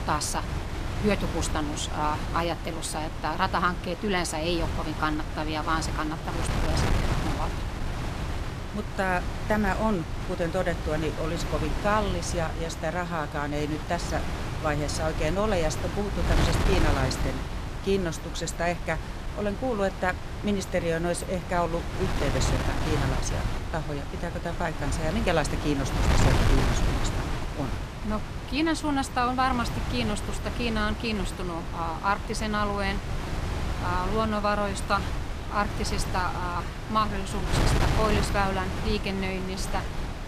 hyötykustannusajattelussa, että ratahankkeet yleensä ei ole kovin kannattavia, vaan se kannattavuus tulee sitten muualta. Mutta tämä on, kuten todettua, olisi kovin kallis ja, sitä rahaakaan ei nyt tässä vaiheessa oikein ole. Ja sitten on puhuttu tämmöisestä kiinalaisten kiinnostuksesta. Ehkä olen kuullut, että ministeriö olisi ehkä ollut yhteydessä jotain kiinalaisia tahoja. Pitääkö tämä paikkansa ja minkälaista kiinnostusta sieltä Kiinan suunnasta on? No Kiinan suunnasta on varmasti kiinnostusta. Kiina on kiinnostunut äh, arktisen alueen äh, luonnonvaroista, arktisista äh, mahdollisuuksista, koillisväylän liikennöinnistä